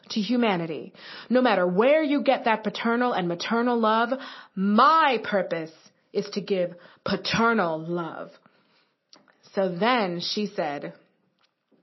to humanity no matter where you get that paternal and maternal love my purpose is to give paternal love so then she said